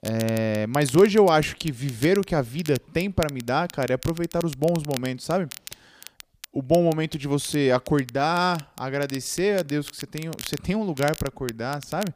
É, mas hoje eu acho que viver o que a vida tem para me dar, cara, é aproveitar os bons momentos, sabe? O bom momento de você acordar, agradecer a Deus que você tem, você tem um lugar para acordar, sabe?